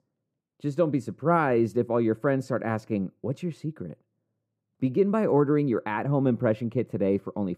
just don't be surprised if all your friends start asking what's your secret begin by ordering your at-home impression kit today for only